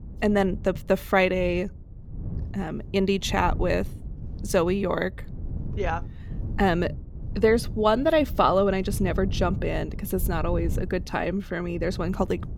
And then the the Friday um indie chat with Zoe York. Yeah. Um there's one that I follow and I just never jump in because it's not always a good time for me. There's one called like